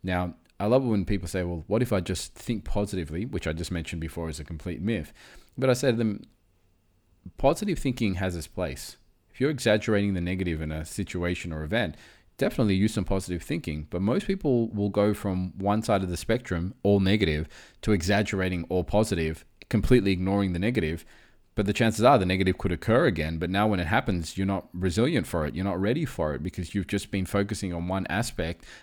Now I love it when people say, Well, what if I just think positively, which I just mentioned before is a complete myth? But I say to them Positive thinking has its place. If you're exaggerating the negative in a situation or event, definitely use some positive thinking. But most people will go from one side of the spectrum, all negative, to exaggerating all positive, completely ignoring the negative. But the chances are the negative could occur again. But now when it happens, you're not resilient for it. You're not ready for it because you've just been focusing on one aspect